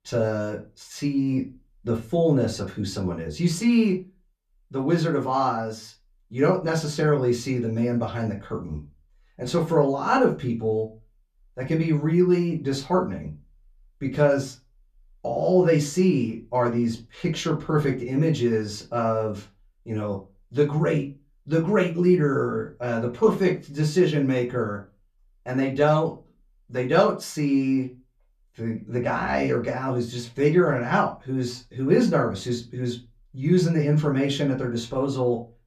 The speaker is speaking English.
to see the fullness of who someone is you see the wizard of oz you don't necessarily see the man behind the curtain and so for a lot of people that can be really disheartening because all they see are these picture perfect images of you know the great the great leader uh, the perfect decision maker and they don't they don't see the, the guy or gal who's just figuring it out who's who is nervous who's who's using the information at their disposal